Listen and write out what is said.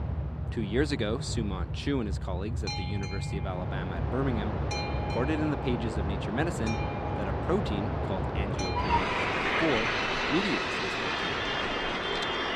Two years ago, Sumant Chu and his colleagues at the University of Alabama at Birmingham reported in the pages of Nature Medicine that a protein called angiopoietin like 4 mediates this proteinuria.